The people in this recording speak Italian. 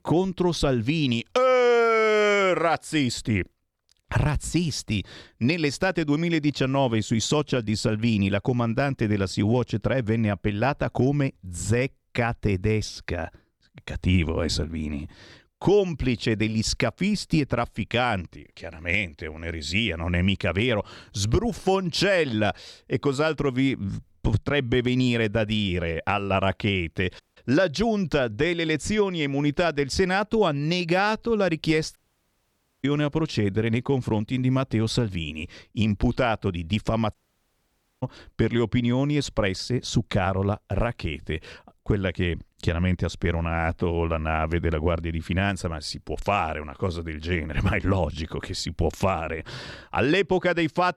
contro Salvini. Eeeh, razzisti. Razzisti. Nell'estate 2019 sui social di Salvini la comandante della sea 3 venne appellata come zecca tedesca. Cattivo eh Salvini. Complice degli scafisti e trafficanti. Chiaramente un'eresia, non è mica vero. Sbruffoncella. E cos'altro vi... Potrebbe venire da dire alla Rachete. La giunta delle elezioni e immunità del Senato ha negato la richiesta autorizzazione a procedere nei confronti di Matteo Salvini, imputato di diffamazione Milano per le opinioni espresse su Carola Rachete, quella che. Chiaramente ha speronato la nave della Guardia di Finanza, ma si può fare una cosa del genere, ma è logico che si può fare. All'epoca dei